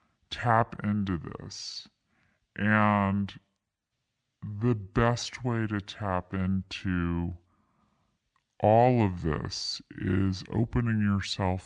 tap into this, and the best way to tap into. All of this is opening